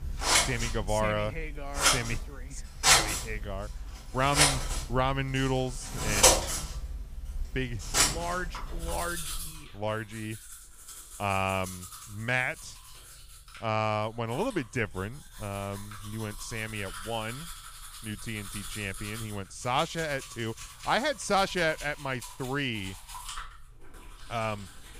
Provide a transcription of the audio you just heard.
Sammy Guevara. Sammy Hagar. Sammy, three. Sammy Hagar. Ramen Ramen Noodles and Big Large Large E. Large Um Matt uh went a little bit different. Um you went Sammy at one, new TNT champion. He went Sasha at two. I had Sasha at, at my three um